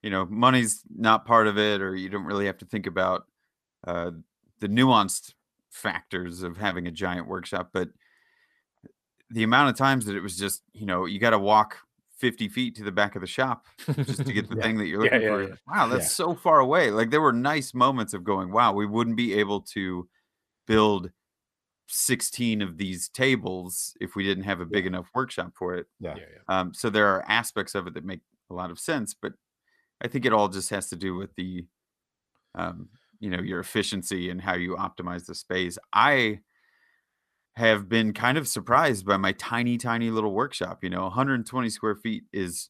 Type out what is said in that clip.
you know, money's not part of it, or you don't really have to think about uh, the nuanced factors of having a giant workshop. But the amount of times that it was just, you know, you got to walk 50 feet to the back of the shop just to get the yeah. thing that you're yeah, looking yeah, for. Yeah, yeah. Wow, that's yeah. so far away. Like there were nice moments of going, wow, we wouldn't be able to build. 16 of these tables if we didn't have a big yeah. enough workshop for it yeah, yeah, yeah. Um, so there are aspects of it that make a lot of sense but I think it all just has to do with the um, you know your efficiency and how you optimize the space. I have been kind of surprised by my tiny tiny little workshop. you know 120 square feet is